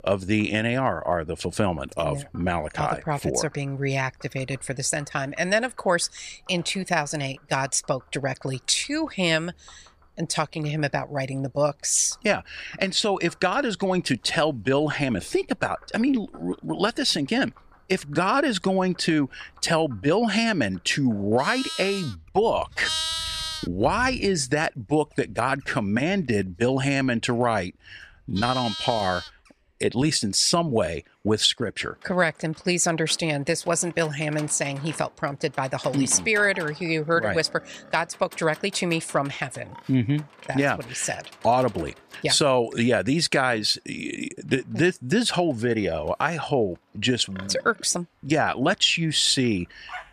of the NAR are the fulfillment of yeah. Malachi. All the prophets four. are being reactivated for the same time. And then, of course, in 2008, God spoke directly to him and talking to him about writing the books. Yeah. And so, if God is going to tell Bill Hammond, think about I mean, r- r- let this sink in. If God is going to tell Bill Hammond to write a book, why is that book that God commanded Bill Hammond to write? Not on par, at least in some way, with scripture. Correct. And please understand, this wasn't Bill Hammond saying he felt prompted by the Holy Mm-mm. Spirit or he heard a right. whisper. God spoke directly to me from heaven. Mm-hmm. That's yeah. what he said. Audibly. Yeah. So, yeah, these guys, th- th- this, this whole video, I hope, just. It's irksome. Yeah, lets you see